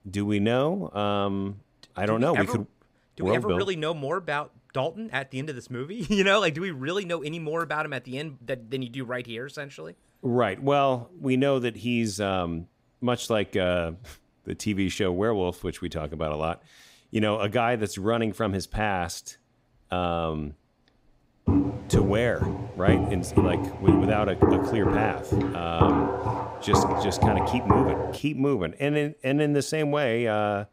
do we know? Um, I do don't we know. Ever, we could do we ever build. really know more about? dalton at the end of this movie you know like do we really know any more about him at the end that than you do right here essentially right well we know that he's um much like uh the tv show werewolf which we talk about a lot you know a guy that's running from his past um to where right and like w- without a, a clear path um just just kind of keep moving keep moving and in, and in the same way uh